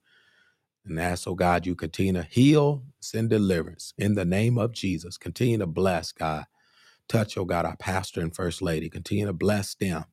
And that's, oh God, you continue to heal, send deliverance in the name of Jesus. Continue to bless, God. Touch, oh God, our pastor and first lady. Continue to bless them.